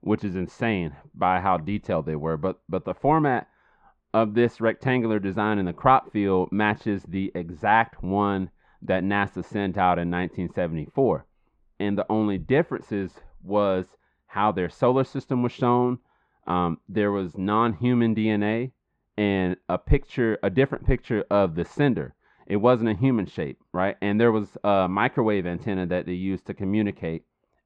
which is insane by how detailed they were but but the format of this rectangular design in the crop field matches the exact one that nasa sent out in 1974 and the only differences was how their solar system was shown um, there was non human DNA and a picture, a different picture of the sender. It wasn't a human shape, right? And there was a microwave antenna that they used to communicate